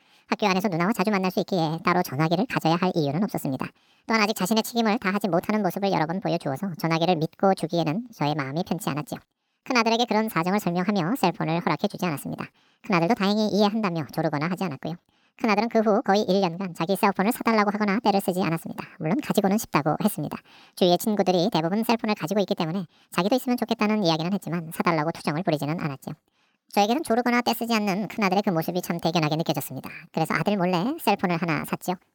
학교 안에서 누나와 자주 만날 수 있기에 따로 전화기를 가져야 할 이유는 없었습니다. 또한 아직 자신의 책임을 다하지 못하는 모습을 여러 번 보여주어서 전화기를 믿고 주기에는 저의 마음이 편치 않았지요. 큰 아들에게 그런 사정을 설명하며 셀폰을 허락해주지 않았습니다. 큰 아들도 다행히 이해한다며 조르거나 하지 않았고요. 큰 아들은 그후 거의 1년간 자기 셀폰을 사달라고 하거나 때를 쓰지 않았습니다. 물론 가지고는 싶다고 했습니다. 주위의 친구들이 대부분 셀폰을 가지고 있기 때문에 자기도 있으면 좋겠다는 이야기는 했지만 사달라고 투정을 부리지는 않았지요. 저에게는 조르거나 떼쓰지 않는 큰 아들의 그 모습이 참 대견하게 느껴졌습니다. 그래서 아들 몰래 셀폰을 하나 샀지요.